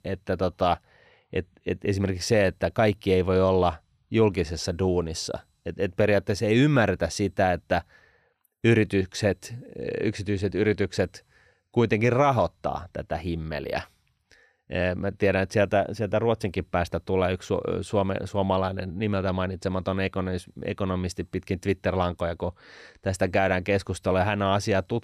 että tota, et, et esimerkiksi se, että kaikki ei voi olla julkisessa duunissa. Että et periaatteessa ei ymmärrä sitä, että yritykset, yksityiset yritykset, kuitenkin rahoittaa tätä himmeliä. Mä tiedän, että sieltä, sieltä Ruotsinkin päästä tulee yksi suome, suomalainen nimeltä mainitsematon ekonomisti pitkin Twitter-lankoja, kun tästä käydään keskustelua. Hän on asiaa